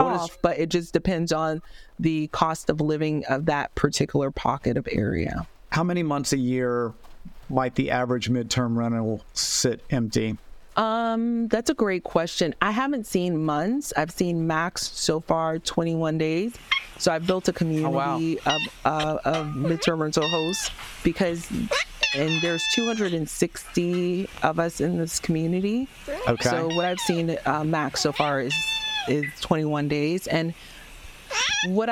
off, but it just depends on the cost of living of that particular pocket of area. How many months a year might the average midterm rental sit empty? um that's a great question i haven't seen months i've seen max so far 21 days so i've built a community oh, wow. of uh of midterm rental hosts because and there's 260 of us in this community okay so what i've seen uh, max so far is is 21 days and what